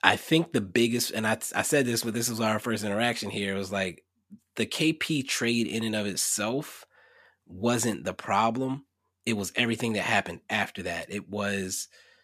I think the biggest, and I, I said this, but this was our first interaction here. It was like the KP trade in and of itself wasn't the problem. It was everything that happened after that. It was